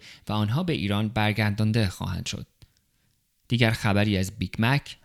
و آنها به ایران برگردانده خواهند شد دیگر خبری از بیگ مک